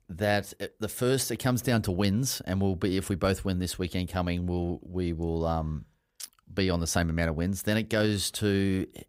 that the first it comes down to wins, and will be if we both win this weekend. Coming, we'll, we will. Um, be on the same amount of wins. Then it goes to